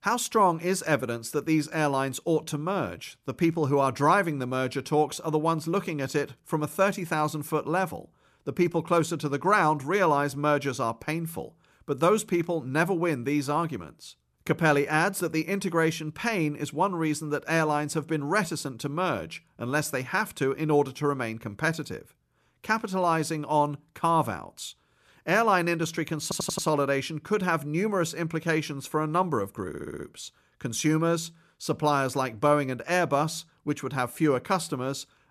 How strong is evidence that these airlines ought to merge? The people who are driving the merger talks are the ones looking at it from a 30,000-foot level. The people closer to the ground realize mergers are painful. But those people never win these arguments. Capelli adds that the integration pain is one reason that airlines have been reticent to merge, unless they have to in order to remain competitive. Capitalizing on carve outs. Airline industry consolidation could have numerous implications for a number of groups consumers, suppliers like Boeing and Airbus, which would have fewer customers,